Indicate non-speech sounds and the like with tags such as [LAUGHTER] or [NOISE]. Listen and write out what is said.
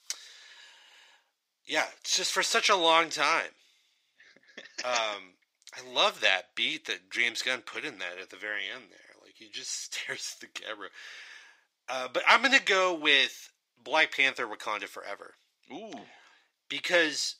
Yeah, it's just for such a long time. [LAUGHS] um I love that beat that James Gunn put in that at the very end there. Like he just stares at the camera. Uh but I'm gonna go with Black Panther Wakanda Forever. Ooh. Because.